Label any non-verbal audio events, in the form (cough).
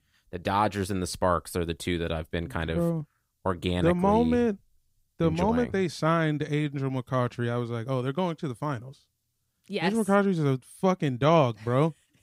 the Dodgers and the Sparks are the two that I've been kind of organic the moment the enjoying. moment they signed Angel McCarty I was like, oh, they're going to the finals, yeah angel is a fucking dog, bro. (laughs)